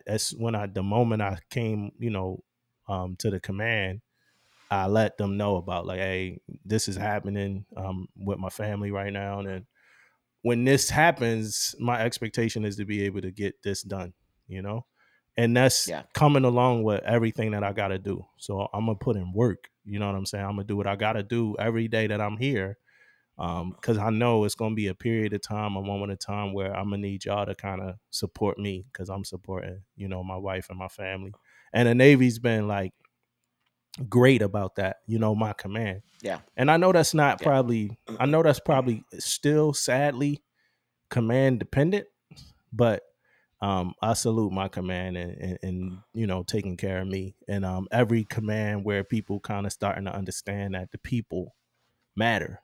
as when I the moment I came you know um to the command I let them know about like hey this is happening um with my family right now and then when this happens my expectation is to be able to get this done you know and that's yeah. coming along with everything that I got to do so I'm going to put in work you know what I'm saying I'm going to do what I got to do every day that I'm here um, cause I know it's gonna be a period of time, a moment of time where I'm gonna need y'all to kind of support me, cause I'm supporting, you know, my wife and my family, and the Navy's been like great about that, you know, my command. Yeah. And I know that's not yeah. probably, I know that's probably still sadly command dependent, but um, I salute my command and and, you know taking care of me and um, every command where people kind of starting to understand that the people matter.